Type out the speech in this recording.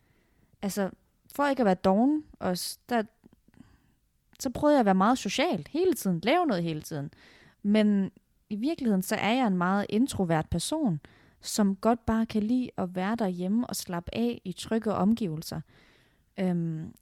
altså for ikke at være doven, så prøvede jeg at være meget social hele tiden, lave noget hele tiden. Men i virkeligheden, så er jeg en meget introvert person, som godt bare kan lide at være derhjemme og slappe af i trygge omgivelser. Øhm,